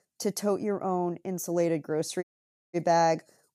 to tote your own insulated grocery bag